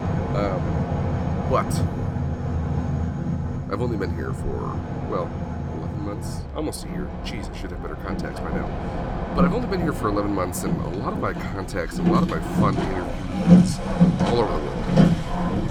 um but I've only been here for, well, 11 months, almost a year. Jeez, I should have better contacts by now. But I've only been here for 11 months, and a lot of my contacts and a lot of my fun interviewees are all over the world.